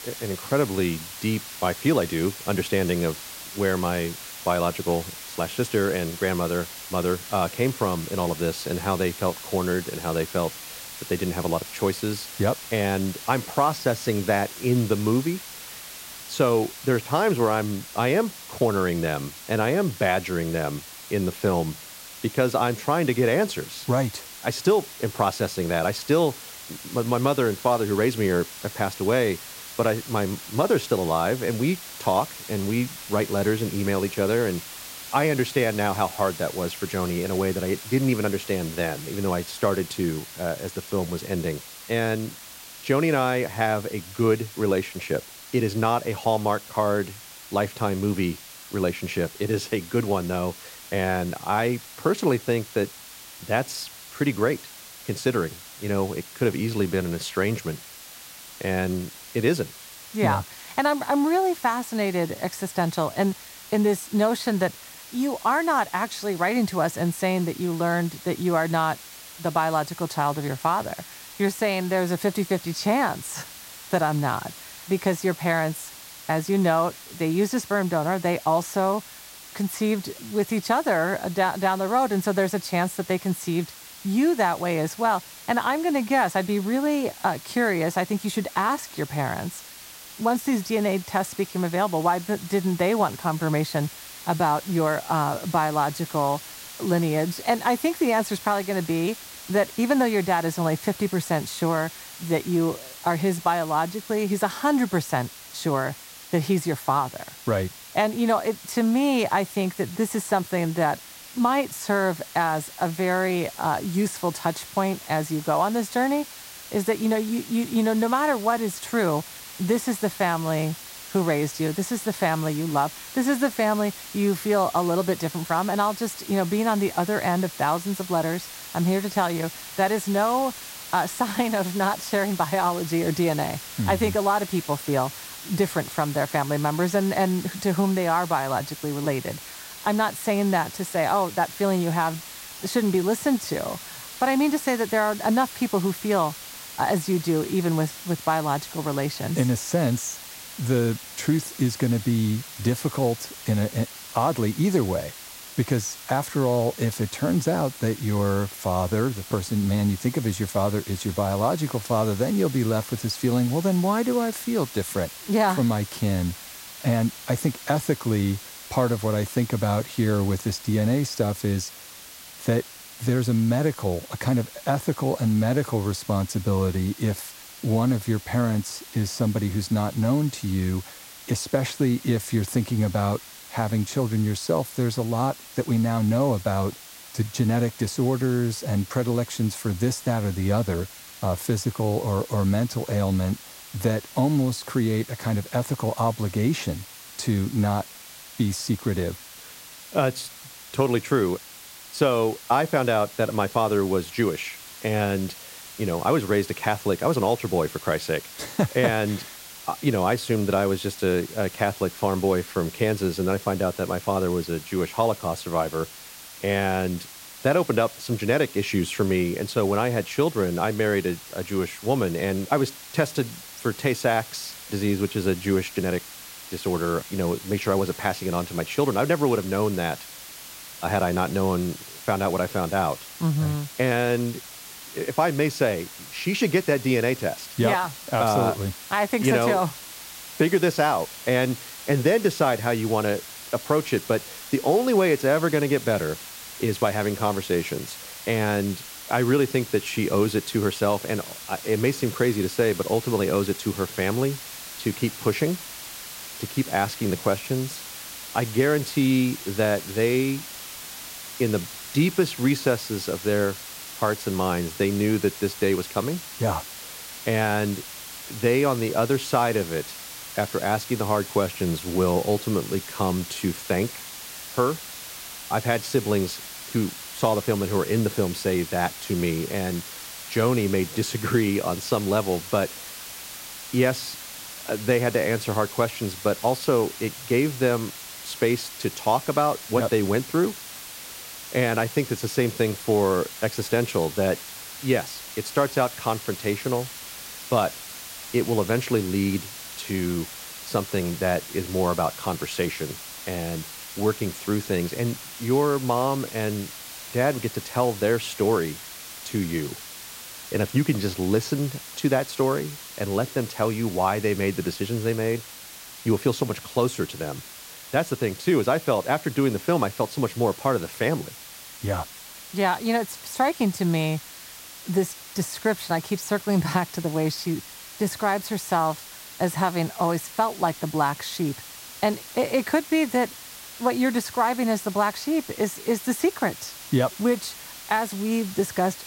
incredibly deep I feel I do understanding of where my biological slash sister and grandmother mother uh, came from in all of this and how they felt cornered and how they felt that they didn't have a lot of choices. Yep, and I'm processing that in the movie. So there's times where I'm I am cornering them and I am badgering them in the film because I'm trying to get answers. Right. I still am processing that. I still my, my mother and father who raised me are have passed away, but I my mother's still alive and we talk and we write letters and email each other and. I understand now how hard that was for Joni in a way that I didn't even understand then. Even though I started to uh, as the film was ending, and Joni and I have a good relationship. It is not a Hallmark card lifetime movie relationship. It is a good one though, and I personally think that that's pretty great. Considering you know it could have easily been an estrangement, and it isn't. Yeah, yeah. and I'm I'm really fascinated existential and. In this notion that you are not actually writing to us and saying that you learned that you are not the biological child of your father. You're saying there's a 50 50 chance that I'm not because your parents, as you note, know, they used a sperm donor. They also conceived with each other da- down the road. And so there's a chance that they conceived you that way as well. And I'm going to guess, I'd be really uh, curious. I think you should ask your parents once these dna tests became available why th- didn't they want confirmation about your uh, biological lineage and i think the answer is probably going to be that even though your dad is only 50% sure that you are his biologically he's 100% sure that he's your father right and you know it, to me i think that this is something that might serve as a very uh, useful touch point as you go on this journey is that you know you you you know no matter what is true this is the family who raised you. This is the family you love. This is the family you feel a little bit different from and I'll just, you know, being on the other end of thousands of letters, I'm here to tell you that is no uh, sign of not sharing biology or DNA. Mm-hmm. I think a lot of people feel different from their family members and and to whom they are biologically related. I'm not saying that to say oh that feeling you have shouldn't be listened to, but I mean to say that there are enough people who feel as you do even with, with biological relations. In a sense, the truth is gonna be difficult in a in, oddly either way, because after all, if it turns out that your father, the person man you think of as your father, is your biological father, then you'll be left with this feeling, well then why do I feel different yeah. from my kin? And I think ethically part of what I think about here with this DNA stuff is that there's a medical, a kind of ethical and medical responsibility if one of your parents is somebody who's not known to you, especially if you're thinking about having children yourself, there's a lot that we now know about the genetic disorders and predilections for this, that, or the other, uh, physical or, or mental ailment that almost create a kind of ethical obligation to not be secretive. Uh, it's totally true. So I found out that my father was Jewish, and you know I was raised a Catholic. I was an altar boy for Christ's sake, and you know I assumed that I was just a, a Catholic farm boy from Kansas. And then I find out that my father was a Jewish Holocaust survivor, and that opened up some genetic issues for me. And so when I had children, I married a, a Jewish woman, and I was tested for Tay Sachs disease, which is a Jewish genetic disorder. You know, make sure I wasn't passing it on to my children. I never would have known that had I not known found out what I found out. Mm-hmm. Right. And if I may say, she should get that DNA test. Yep. Yeah. Absolutely. Uh, I think so know, too. Figure this out and and then decide how you want to approach it, but the only way it's ever going to get better is by having conversations. And I really think that she owes it to herself and it may seem crazy to say but ultimately owes it to her family to keep pushing, to keep asking the questions. I guarantee that they in the deepest recesses of their hearts and minds, they knew that this day was coming. Yeah. And they, on the other side of it, after asking the hard questions, will ultimately come to thank her. I've had siblings who saw the film and who are in the film say that to me. And Joni may disagree on some level, but yes, they had to answer hard questions, but also it gave them space to talk about what yep. they went through. And I think that's the same thing for existential that, yes, it starts out confrontational, but it will eventually lead to something that is more about conversation and working through things. And your mom and dad would get to tell their story to you. And if you can just listen to that story and let them tell you why they made the decisions they made, you will feel so much closer to them. That's the thing, too, is I felt after doing the film, I felt so much more a part of the family. Yeah. Yeah. You know, it's striking to me this description. I keep circling back to the way she describes herself as having always felt like the black sheep. And it, it could be that what you're describing as the black sheep is is the secret. Yep. Which as we've discussed